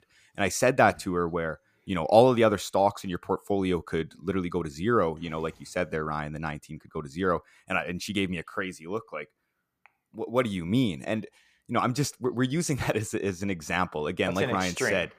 And I said that to her where, you know all of the other stocks in your portfolio could literally go to zero you know like you said there Ryan the 19 could go to zero and I, and she gave me a crazy look like what, what do you mean and you know I'm just we're using that as, as an example again That's like Ryan said